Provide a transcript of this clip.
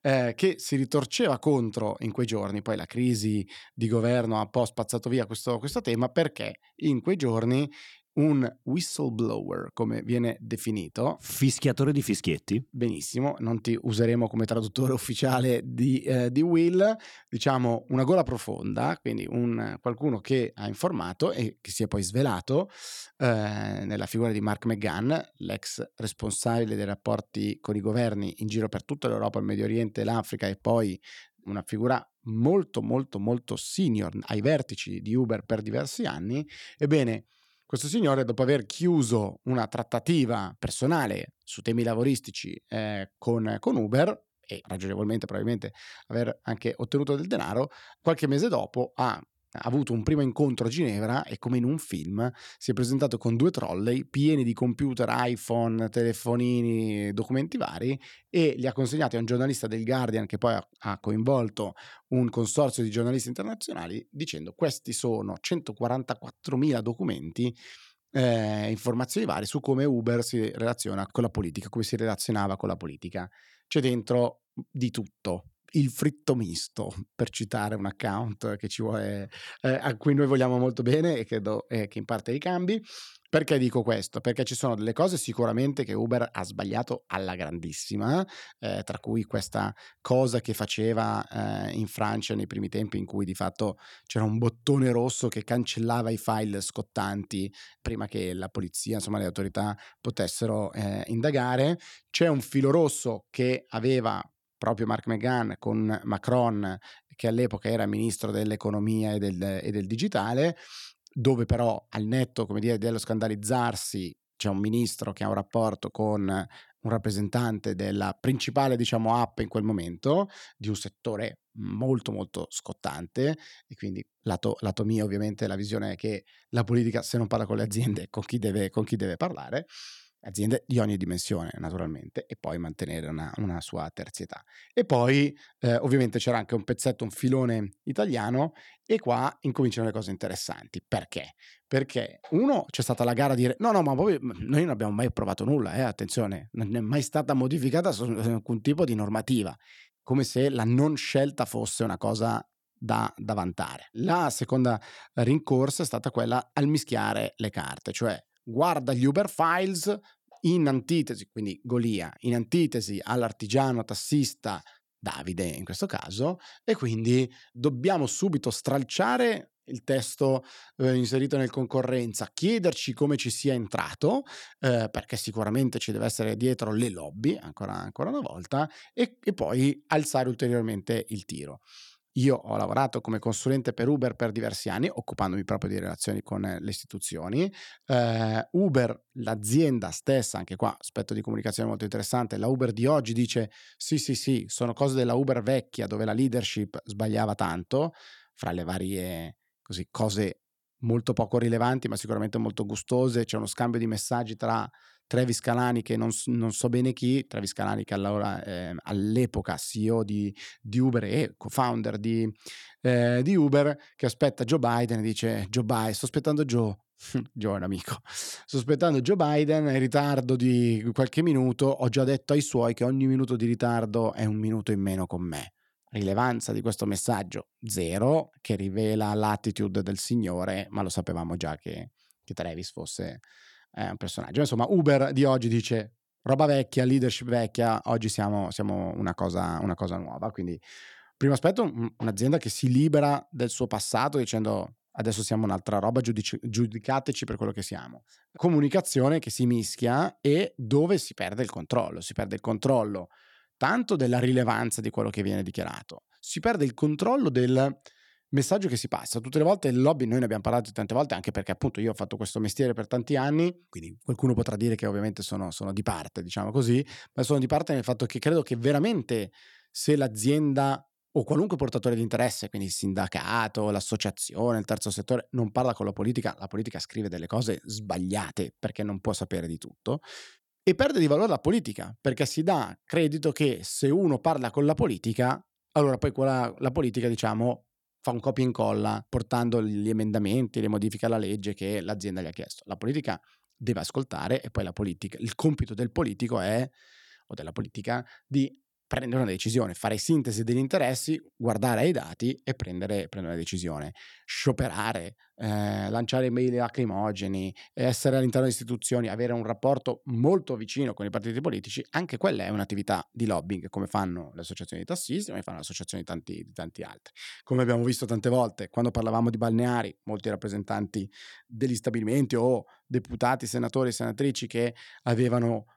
eh, che si ritorceva contro in quei giorni. Poi la crisi di governo ha un po' spazzato via questo, questo tema, perché in quei giorni. Un whistleblower, come viene definito, fischiatore di fischietti. Benissimo, non ti useremo come traduttore ufficiale di, eh, di Will, diciamo una gola profonda, quindi un, qualcuno che ha informato e che si è poi svelato, eh, nella figura di Mark McGunn, l'ex responsabile dei rapporti con i governi in giro per tutta l'Europa, il Medio Oriente e l'Africa, e poi una figura molto, molto, molto senior ai vertici di Uber per diversi anni. Ebbene. Questo signore, dopo aver chiuso una trattativa personale su temi lavoristici eh, con, con Uber, e ragionevolmente probabilmente aver anche ottenuto del denaro, qualche mese dopo ha... Ah, ha avuto un primo incontro a Ginevra e come in un film si è presentato con due trolley pieni di computer, iPhone, telefonini, documenti vari e li ha consegnati a un giornalista del Guardian che poi ha coinvolto un consorzio di giornalisti internazionali dicendo "Questi sono 144.000 documenti, eh, informazioni varie su come Uber si relaziona con la politica, come si relazionava con la politica. C'è dentro di tutto. Il fritto misto, per citare un account che ci vuole eh, a cui noi vogliamo molto bene e che, do, eh, che in parte i cambi. Perché dico questo? Perché ci sono delle cose sicuramente che Uber ha sbagliato alla grandissima, eh, tra cui questa cosa che faceva eh, in Francia nei primi tempi in cui di fatto c'era un bottone rosso che cancellava i file scottanti prima che la polizia, insomma, le autorità potessero eh, indagare. C'è un filo rosso che aveva. Proprio Mark McGahn con Macron che all'epoca era ministro dell'economia e del, e del digitale dove però al netto come dire dello scandalizzarsi c'è un ministro che ha un rapporto con un rappresentante della principale diciamo app in quel momento di un settore molto molto scottante e quindi lato, lato mio ovviamente la visione è che la politica se non parla con le aziende è con, con chi deve parlare aziende di ogni dimensione naturalmente e poi mantenere una, una sua terzietà. E poi eh, ovviamente c'era anche un pezzetto, un filone italiano e qua incominciano le cose interessanti. Perché? Perché uno c'è stata la gara a dire no no ma voi, noi non abbiamo mai provato nulla, eh, attenzione, non è mai stata modificata su alcun tipo di normativa, come se la non scelta fosse una cosa da vantare. La seconda rincorsa è stata quella al mischiare le carte, cioè guarda gli Uber Files in antitesi, quindi Golia, in antitesi all'artigiano tassista Davide in questo caso, e quindi dobbiamo subito stralciare il testo eh, inserito nel concorrenza, chiederci come ci sia entrato, eh, perché sicuramente ci deve essere dietro le lobby, ancora, ancora una volta, e, e poi alzare ulteriormente il tiro. Io ho lavorato come consulente per Uber per diversi anni, occupandomi proprio di relazioni con le istituzioni. Eh, Uber, l'azienda stessa, anche qua aspetto di comunicazione molto interessante. La Uber di oggi dice: sì, sì, sì, sono cose della Uber vecchia, dove la leadership sbagliava tanto, fra le varie così, cose molto poco rilevanti, ma sicuramente molto gustose. C'è uno scambio di messaggi tra. Travis Calani che non, non so bene chi, Travis Calani che all'ora, eh, all'epoca CEO di, di Uber e eh, co-founder di, eh, di Uber, che aspetta Joe Biden e dice Joe Biden, sto aspettando Joe, Joe è un amico, sto aspettando Joe Biden, in ritardo di qualche minuto, ho già detto ai suoi che ogni minuto di ritardo è un minuto in meno con me. Rilevanza di questo messaggio zero che rivela l'attitude del Signore, ma lo sapevamo già che, che Travis fosse... È un personaggio insomma Uber di oggi dice roba vecchia, leadership vecchia, oggi siamo, siamo una cosa una cosa nuova quindi primo aspetto un'azienda che si libera del suo passato dicendo adesso siamo un'altra roba giudici- giudicateci per quello che siamo comunicazione che si mischia e dove si perde il controllo si perde il controllo tanto della rilevanza di quello che viene dichiarato si perde il controllo del messaggio che si passa tutte le volte il lobby noi ne abbiamo parlato tante volte anche perché appunto io ho fatto questo mestiere per tanti anni quindi qualcuno potrà dire che ovviamente sono, sono di parte diciamo così ma sono di parte nel fatto che credo che veramente se l'azienda o qualunque portatore di interesse quindi il sindacato l'associazione il terzo settore non parla con la politica la politica scrive delle cose sbagliate perché non può sapere di tutto e perde di valore la politica perché si dà credito che se uno parla con la politica allora poi quella la politica diciamo Fa un copia e incolla portando gli emendamenti, le modifiche alla legge che l'azienda gli ha chiesto. La politica deve ascoltare e poi la politica. Il compito del politico è o della politica di prendere una decisione, fare sintesi degli interessi, guardare ai dati e prendere, prendere una decisione. Scioperare. Eh, lanciare mail lacrimogeni, essere all'interno di istituzioni, avere un rapporto molto vicino con i partiti politici, anche quella è un'attività di lobbying, come fanno le associazioni di tassisti, come fanno le associazioni di tanti, di tanti altri. Come abbiamo visto tante volte quando parlavamo di balneari, molti rappresentanti degli stabilimenti o deputati, senatori e senatrici che avevano